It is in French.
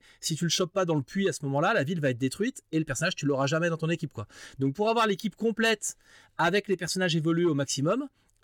Si tu le chopes pas dans le puits à ce moment-là, la ville va être détruite et le personnage tu l'auras jamais dans ton équipe. Quoi donc pour avoir l'équipe complète avec les personnages évolués au maximum,